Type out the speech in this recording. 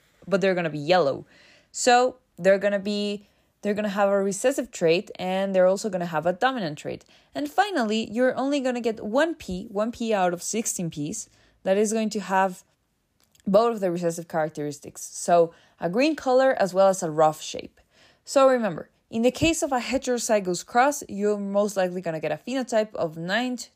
but they're going to be yellow so they're going to be they're going to have a recessive trait and they're also going to have a dominant trait and finally you're only going to get one p one p out of 16 p's that is going to have both of the recessive characteristics so a green color as well as a rough shape so remember in the case of a heterozygous cross you're most likely going to get a phenotype of nine